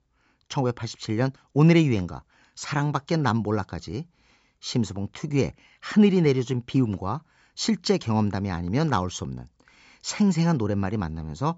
1987년 오늘의 유행가 사랑밖에 남 몰라까지 심수봉 특유의 하늘이 내려준 비움과 실제 경험담이 아니면 나올 수 없는 생생한 노랫말이 만나면서